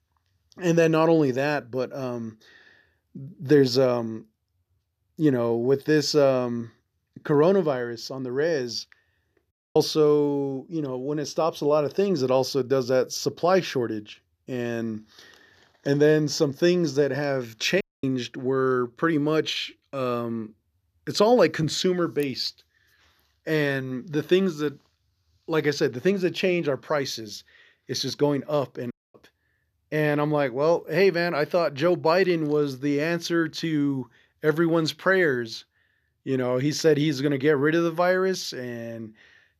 and then not only that but um there's, um, you know with this um, coronavirus on the res, also, you know, when it stops a lot of things, it also does that supply shortage and And then some things that have changed were pretty much um, it's all like consumer based. And the things that, like I said, the things that change are prices. It's just going up and up and i'm like well hey man i thought joe biden was the answer to everyone's prayers you know he said he's going to get rid of the virus and